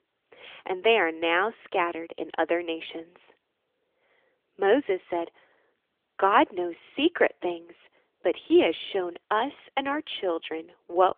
and they are now scattered in other nations." Moses said, God knows secret things, but He has shown us and our children what